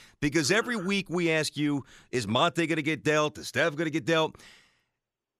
because every week we ask you: Is Monte going to get dealt? Is Steph going to get dealt?